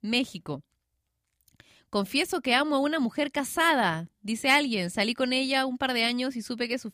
México. Confieso que amo a una mujer casada, dice alguien. Salí con ella un par de años y supe que